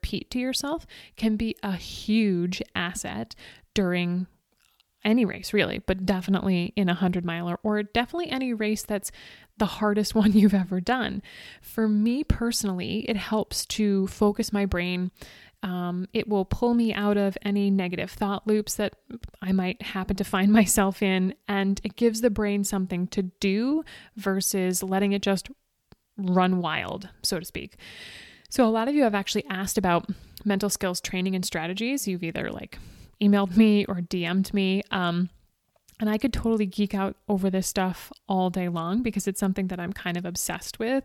to yourself can be a huge asset during any race really, but definitely in a 100-miler or definitely any race that's the hardest one you've ever done. For me personally, it helps to focus my brain um, it will pull me out of any negative thought loops that i might happen to find myself in and it gives the brain something to do versus letting it just run wild so to speak so a lot of you have actually asked about mental skills training and strategies you've either like emailed me or dm'd me um and i could totally geek out over this stuff all day long because it's something that i'm kind of obsessed